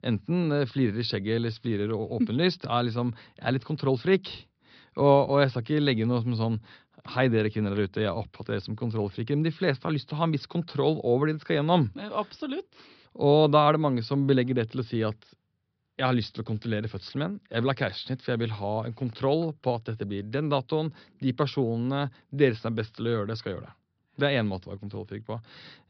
enten flirer i skjegget eller åpenlyst, er, liksom, er litt kontrollfrik. Og, og jeg skal ikke legge inn noe som sånn «Hei, dere dere kvinner er ute, jeg oppfatter som kontrollfriker». men de fleste har lyst til å ha en viss kontroll over de de skal gjennom. Absolutt. Og da er det mange som belegger det til å si at jeg har lyst til å kontrollere fødselen min, Jeg vil ha for jeg vil ha en kontroll på at dette blir den datoen. De personene, deres som er best til å gjøre det, skal gjøre det. Det er én måte å være kontrollfrik på. Hva